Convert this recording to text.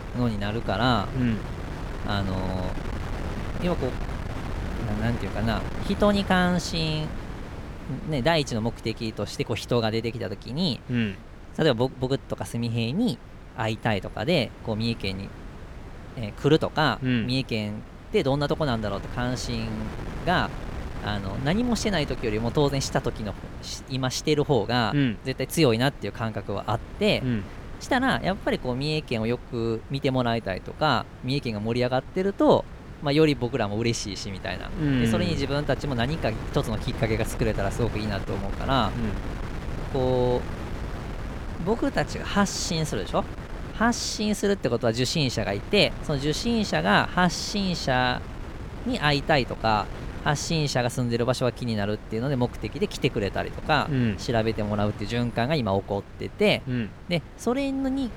のになるから、うんうん、あの要はこうななんていうかな人に関心ね第一の目的としてこう人が出てきたときに、うん、例えば僕とか澄平に会いたいとかでこう三重県に。えー、来るとか、うん、三重県ってどんなとこなんだろうって関心があの何もしてない時よりも当然した時のし今してる方が絶対強いなっていう感覚はあって、うん、したらやっぱりこう三重県をよく見てもらいたいとか三重県が盛り上がってると、まあ、より僕らも嬉しいしみたいな、うんうんうん、それに自分たちも何か一つのきっかけが作れたらすごくいいなって思うから、うん、こう僕たちが発信するでしょ。発信するってことは受信者がいてその受信者が発信者に会いたいとか発信者が住んでる場所が気になるっていうので目的で来てくれたりとか、うん、調べてもらうっていう循環が今起こってて、うん、でそれに